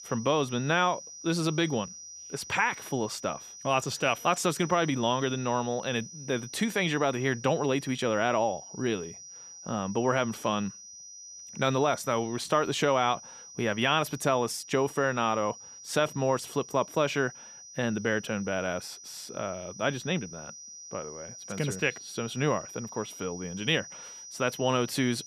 from bozeman now this is a big one it's packed full of stuff lots of stuff lots of stuff. stuff's gonna probably be longer than normal and it, the, the two things you're about to hear don't relate to each other at all really um but we're having fun nonetheless now we'll start the show out we have Giannis patelis joe ferinado seth morse flip-flop flesher and the baritone badass uh i just named him that by the way, Spencer, it's going to stick. So, Mr. Newarth, and of course, Phil, the engineer. So, that's 102's